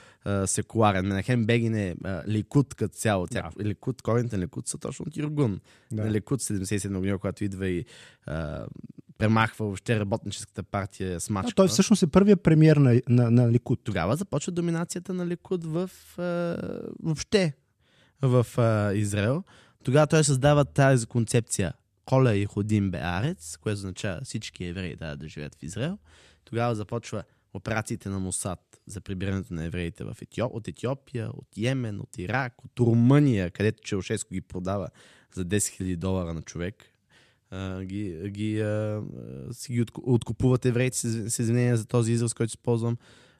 е, секуларен. На е, е, Бегин е, е Ликут като цяло. Тя, Ликут, корените на е, Ликут са точно от да. На Ликут 77 година, когато идва и е, премахва въобще работническата партия с мачка. Той всъщност е, е първият премьер на, на, на, на, Ликут. Тогава започва доминацията на Ликут в в Израел. Тогава той създава тази концепция Коля и Ходин Беарец, което означава всички евреи да да живеят в Израел. Тогава започва операциите на МОСАД за прибирането на евреите от Етиопия, от Йемен, от Ирак, от Румъния, където челшеско ги продава за 10 000 долара на човек. Ги, ги, ги, ги откупуват евреите с извинявам за този израз, който използвам.